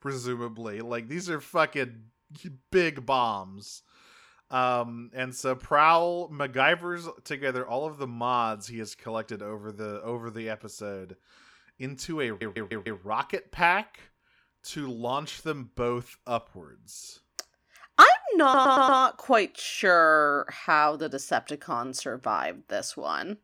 Presumably, like these are fucking big bombs. Um, and so Prowl MacGyver's together all of the mods he has collected over the over the episode into a rocket pack to launch them both upwards. I'm not quite sure how the Decepticon survived this one.